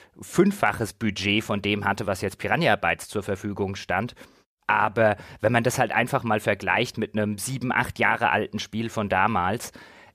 fünffaches Budget von dem hatte, was jetzt Piranha Bytes zur Verfügung stand. Aber wenn man das halt einfach mal vergleicht mit einem sieben, acht Jahre alten Spiel von damals,